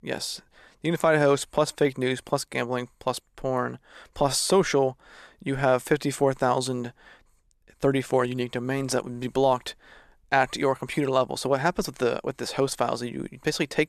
Yes. Unified host plus fake news plus gambling plus porn plus social, you have fifty four thousand thirty-four unique domains that would be blocked at your computer level. So what happens with the with this host file is that you basically